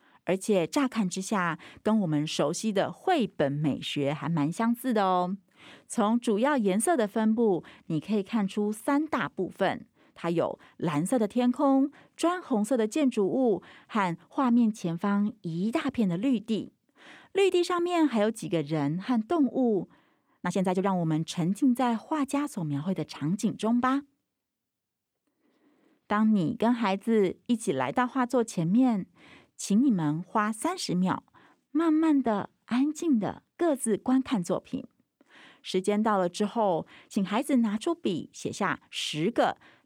而且乍看之下，跟我们熟悉的绘本美学还蛮相似的哦。从主要颜色的分布，你可以看出三大部分：它有蓝色的天空、砖红色的建筑物和画面前方一大片的绿地。绿地上面还有几个人和动物。那现在就让我们沉浸在画家所描绘的场景中吧。当你跟孩子一起来到画作前面，请你们花三十秒，慢慢的、安静的各自观看作品。时间到了之后，请孩子拿出笔写下十个